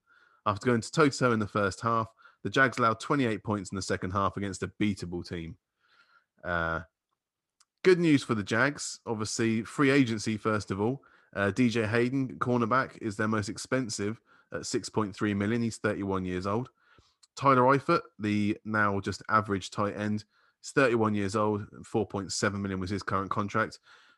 after going to tots in the first half the jags allowed 28 points in the second half against a beatable team uh, good news for the jags obviously free agency first of all uh, dj hayden cornerback is their most expensive at 6.3 million he's 31 years old tyler eifert the now just average tight end He's 31 years old, 4.7 million was his current contract.